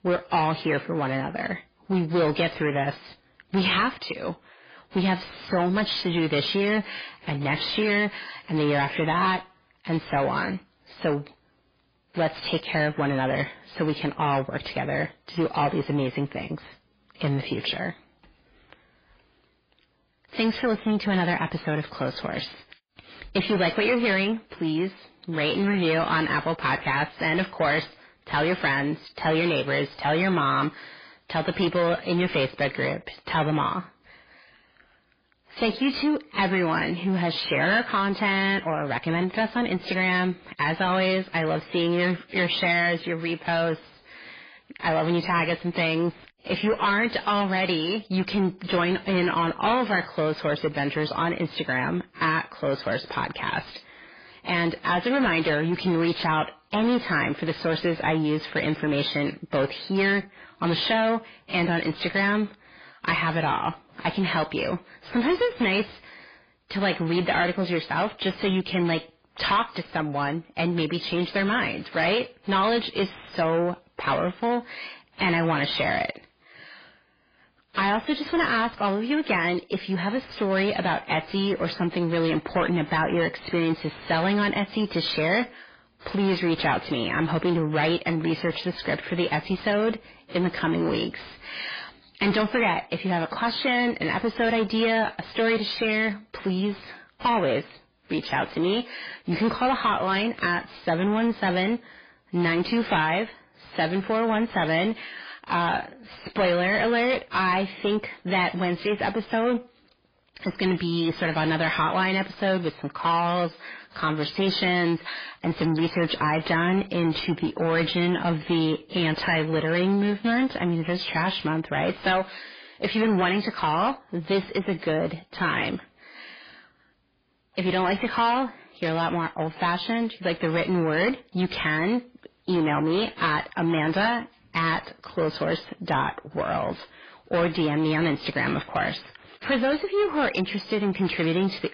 We're all here for one another. We will get through this. We have to. We have so much to do this year and next year and the year after that and so on. So let's take care of one another so we can all work together to do all these amazing things in the future. Thanks for listening to another episode of Close Horse. If you like what you're hearing, please rate and review on Apple Podcasts. And of course, tell your friends, tell your neighbors, tell your mom. Tell the people in your Facebook group. Tell them all. Thank you to everyone who has shared our content or recommended us on Instagram. As always, I love seeing your your shares, your reposts. I love when you tag us and things. If you aren't already, you can join in on all of our closed horse adventures on Instagram at Horse Podcast. And as a reminder, you can reach out anytime for the sources I use for information, both here. On the show and on Instagram, I have it all. I can help you. Sometimes it's nice to like read the articles yourself just so you can like talk to someone and maybe change their mind, right? Knowledge is so powerful and I wanna share it. I also just wanna ask all of you again if you have a story about Etsy or something really important about your experiences selling on Etsy to share, please reach out to me. I'm hoping to write and research the script for the Etsy Sode in the coming weeks and don't forget if you have a question an episode idea a story to share please always reach out to me you can call the hotline at 717-925-7417 uh, spoiler alert i think that wednesday's episode is going to be sort of another hotline episode with some calls conversations and some research I've done into the origin of the anti-littering movement. I mean it is trash month, right? So if you've been wanting to call, this is a good time. If you don't like to call, you're a lot more old-fashioned, you like the written word, you can email me at Amanda at closehorse or DM me on Instagram, of course. For those of you who are interested in contributing to the